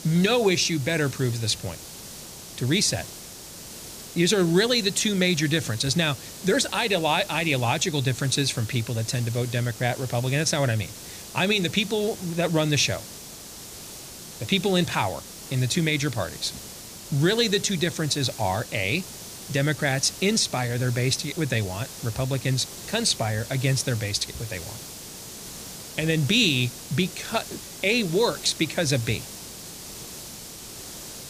no issue better proves this point to reset these are really the two major differences now there's ide- ideological differences from people that tend to vote democrat republican that's not what i mean i mean the people that run the show the people in power in the two major parties really the two differences are a democrats inspire their base to get what they want republicans conspire against their base to get what they want and then b because a works because of b